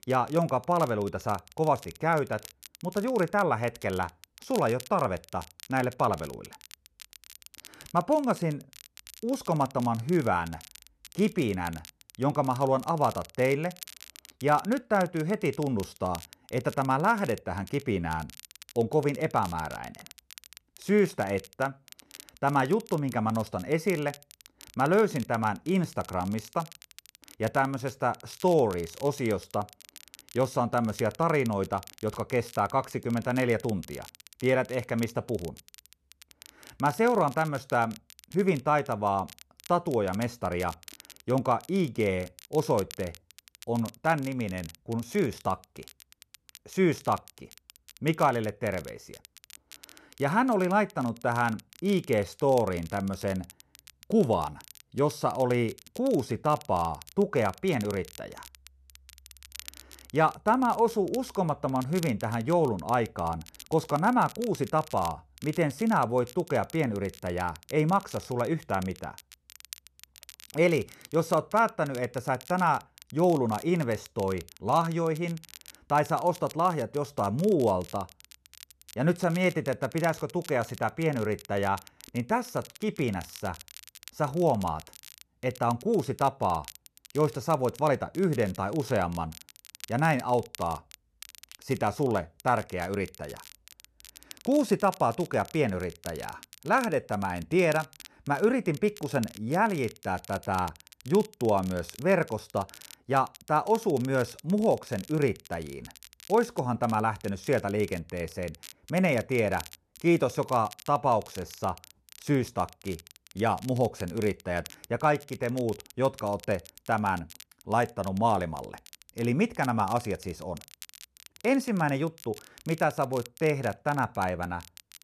ja jonka palveluita sä kovasti käytät, mutta juuri tällä hetkellä sulla ei ole tarvetta näille palveluille. Mä pongasin uskomattoman hyvän kipinän, jonka mä haluan avata teille, ja nyt täytyy heti tunnustaa, että tämä lähde tähän kipinään on kovin epämääräinen. Syystä, että tämä juttu, minkä mä nostan esille, mä löysin tämän Instagramista, ja tämmöisestä Stories-osiosta, jossa on tämmöisiä tarinoita, jotka kestää 24 tuntia. Tiedät ehkä mistä puhun. Mä seuraan tämmöistä hyvin taitavaa tatuoja mestaria, jonka IG-osoitte on tämän niminen kuin Syystakki. Syystakki. Mikaelille terveisiä. Ja hän oli laittanut tähän IG-storiin tämmöisen kuvan, jossa oli kuusi tapaa tukea pienyrittäjää. Ja tämä osuu uskomattoman hyvin tähän joulun aikaan, koska nämä kuusi tapaa, miten sinä voit tukea pienyrittäjää, ei maksa sulle yhtään mitään. Eli jos sä oot päättänyt, että sä et tänä jouluna investoi lahjoihin, tai sä ostat lahjat jostain muualta, ja nyt sä mietit, että pitäisikö tukea sitä pienyrittäjää, niin tässä Kipinässä, Sä huomaat, että on kuusi tapaa, joista sä voit valita yhden tai useamman ja näin auttaa sitä sulle tärkeä yrittäjä. Kuusi tapaa tukea pienyrittäjää. Lähdettä mä en tiedä. Mä yritin pikkusen jäljittää tätä juttua myös verkosta ja tää osuu myös muhoksen yrittäjiin. Oiskohan tämä lähtenyt sieltä liikenteeseen? Mene ja tiedä. Kiitos joka tapauksessa. Syystakki ja muhoksen yrittäjät, ja kaikki te muut, jotka olette tämän laittanut maailmalle. Eli mitkä nämä asiat siis on? Ensimmäinen juttu, mitä sä voit tehdä tänä päivänä